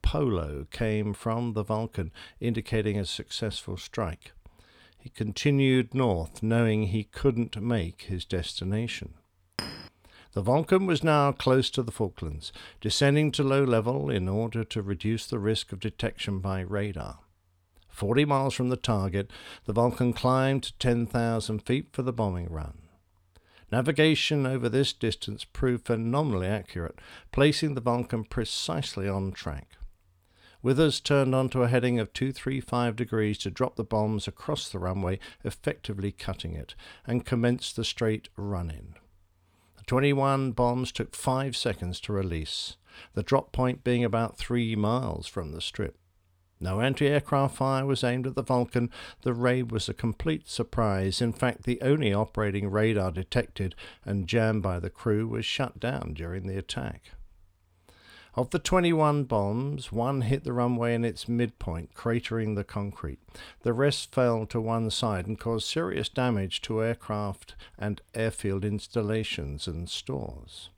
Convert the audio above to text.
came from the Vulcan, indicating a successful strike. He continued north, knowing he couldn't make his destination. The Vulcan was now close to the Falklands, descending to low level in order to reduce the risk of detection by radar. Forty miles from the target, the Vulcan climbed to 10,000 feet for the bombing run. Navigation over this distance proved phenomenally accurate, placing the Vulcan precisely on track. Withers turned onto a heading of 235 degrees to drop the bombs across the runway, effectively cutting it, and commenced the straight run in. The 21 bombs took five seconds to release, the drop point being about three miles from the strip. No anti aircraft fire was aimed at the Vulcan. The raid was a complete surprise. In fact, the only operating radar detected and jammed by the crew was shut down during the attack. Of the 21 bombs, one hit the runway in its midpoint, cratering the concrete. The rest fell to one side and caused serious damage to aircraft and airfield installations and stores.